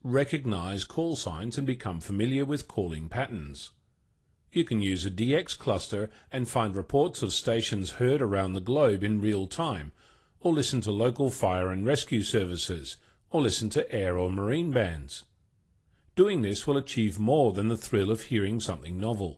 recognise call signs and become familiar with calling patterns. You can use a DX cluster and find reports of stations heard around the globe in real time, or listen to local fire and rescue services, or listen to air or marine bands. Doing this will achieve more than the thrill of hearing something novel.